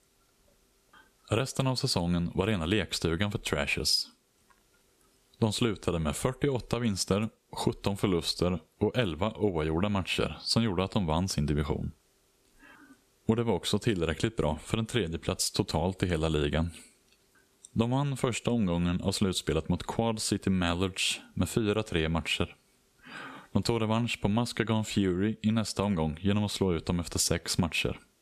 Resten av säsongen var rena lekstugan för Trashers. De slutade med 48 vinster, 17 förluster och 11 oavgjorda matcher, som gjorde att de vann sin division. Och det var också tillräckligt bra för en tredjeplats totalt i hela ligan. De vann första omgången av slutspelet mot Quad City Mellage med 4-3 matcher. De tog revansch på Muskegon Fury i nästa omgång genom att slå ut dem efter sex matcher.